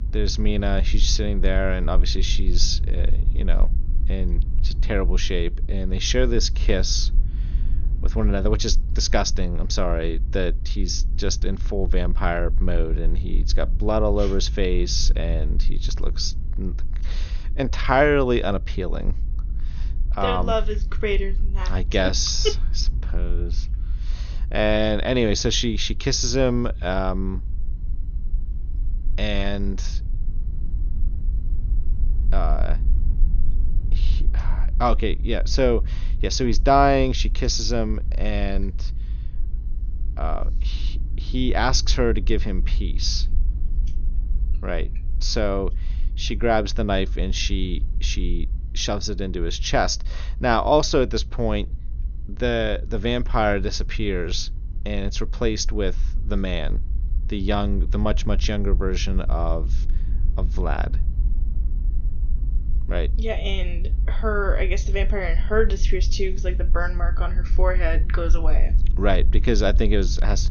there's Mina, she's sitting there, and obviously she's uh, you know in just terrible shape, and they share this kiss with one another, which is disgusting. I'm sorry that he's just in full vampire mode, and he's got blood all over his face, and he just looks entirely unappealing. Um, their love is greater than that i guess i suppose and anyway so she she kisses him um and uh he, okay yeah so yeah so he's dying she kisses him and uh he, he asks her to give him peace right so she grabs the knife and she she Shoves it into his chest now also at this point the the vampire disappears and it's replaced with the man the young the much much younger version of of Vlad right yeah and her I guess the vampire in her disappears too because like the burn mark on her forehead goes away right because I think it was has to